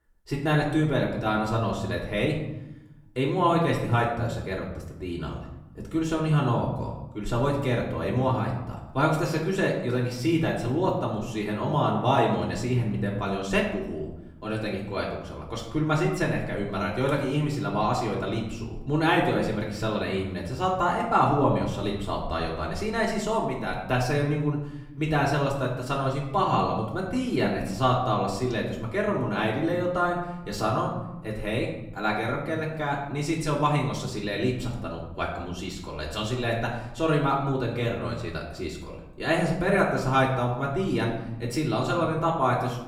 Sitten näille tyypeille pitää aina sanoa silleen, että hei, ei mua oikeasti haittaa, jos sä kerrot tästä Tiinalle. Että kyllä se on ihan ok. Kyllä sä voit kertoa, ei mua haittaa. Vai onko tässä kyse jotenkin siitä, että se luottamus siihen omaan vaimoin ja siihen, miten paljon se puhuu, on jotenkin koetuksella, koska kyllä mä sit sen ehkä ymmärrän, että joillakin ihmisillä vaan asioita lipsuu. Mun äiti on esimerkiksi sellainen ihminen, että se saattaa epähuomiossa lipsauttaa jotain, ja siinä ei siis ole mitään. Tässä ei ole mitään sellaista, että sanoisin pahalla, mutta mä tiedän, että se saattaa olla silleen, että jos mä kerron mun äidille jotain ja sanon, että hei, älä kerro kellekään, niin sitten se on vahingossa silleen lipsahtanut vaikka mun siskolle. Et se on silleen, että sori, mä muuten kerroin siitä siskolle. Ja eihän se periaatteessa haittaa, mutta mä tiedän, että sillä on sellainen tapa, että jos